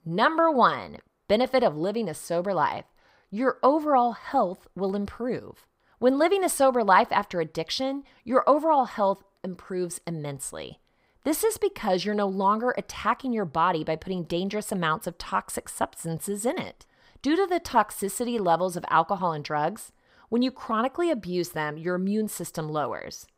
Number one benefit of living a sober life your overall health will improve. When living a sober life after addiction, your overall health improves immensely. This is because you're no longer attacking your body by putting dangerous amounts of toxic substances in it. Due to the toxicity levels of alcohol and drugs, when you chronically abuse them, your immune system lowers.